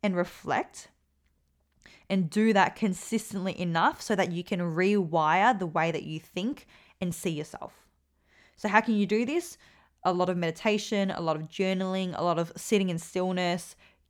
and reflect and do that consistently enough so that you can rewire the way that you think and see yourself. So, how can you do this? A lot of meditation, a lot of journaling, a lot of sitting in stillness,